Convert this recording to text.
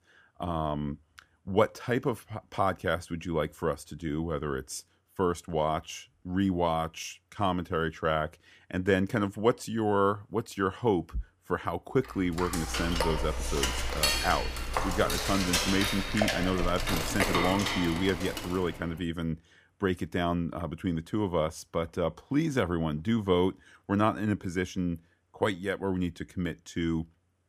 um what type of podcast would you like for us to do whether it's first watch rewatch commentary track and then kind of what's your what's your hope for how quickly we're going to send those episodes uh, out we've gotten a ton of information pete i know that i've kind of sent it along to you we have yet to really kind of even break it down uh, between the two of us but uh, please everyone do vote we're not in a position quite yet where we need to commit to